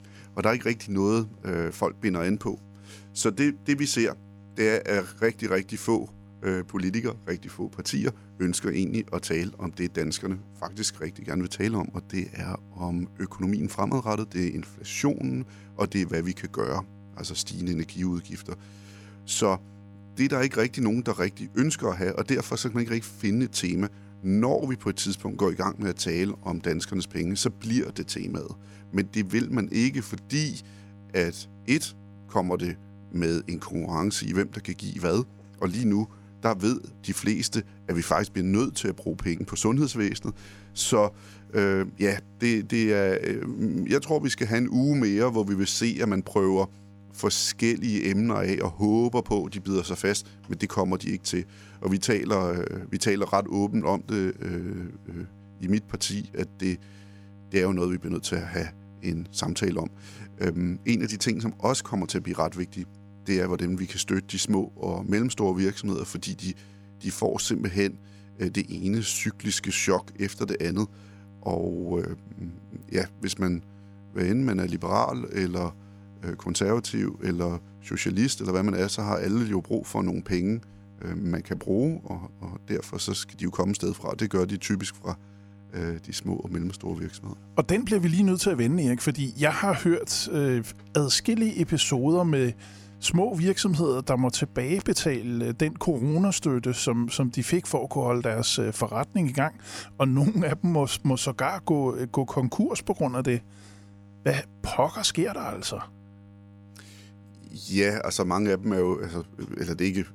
Og der er ikke rigtig noget, øh, folk binder ind på. Så det, det vi ser, det er rigtig, rigtig få... Øh, politikere, rigtig få partier, ønsker egentlig at tale om det, danskerne faktisk rigtig gerne vil tale om, og det er om økonomien fremadrettet, det er inflationen, og det er, hvad vi kan gøre, altså stigende energiudgifter. Så det er der ikke rigtig nogen, der rigtig ønsker at have, og derfor så kan man ikke rigtig finde et tema. Når vi på et tidspunkt går i gang med at tale om danskernes penge, så bliver det temaet. Men det vil man ikke, fordi at et, kommer det med en konkurrence i, hvem der kan give hvad, og lige nu der ved de fleste, at vi faktisk bliver nødt til at bruge penge på sundhedsvæsenet. Så øh, ja, det, det er øh, jeg tror, vi skal have en uge mere, hvor vi vil se, at man prøver forskellige emner af og håber på, at de bider sig fast, men det kommer de ikke til. Og vi taler, øh, vi taler ret åbent om det øh, øh, i mit parti, at det, det er jo noget, vi bliver nødt til at have en samtale om. Øh, en af de ting, som også kommer til at blive ret vigtig det er, hvordan vi kan støtte de små og mellemstore virksomheder, fordi de, de får simpelthen det ene cykliske chok efter det andet. Og øh, ja, hvis man, hvad end man er liberal, eller øh, konservativ, eller socialist, eller hvad man er, så har alle jo brug for nogle penge, øh, man kan bruge, og, og derfor så skal de jo komme sted fra, og det gør de typisk fra øh, de små og mellemstore virksomheder. Og den bliver vi lige nødt til at vende, ikke? fordi jeg har hørt øh, adskillige episoder med små virksomheder, der må tilbagebetale den coronastøtte, som, som, de fik for at kunne holde deres forretning i gang, og nogle af dem må, så sågar gå, gå, konkurs på grund af det. Hvad pokker sker der altså? Ja, altså mange af dem er jo, altså, eller det er ikke,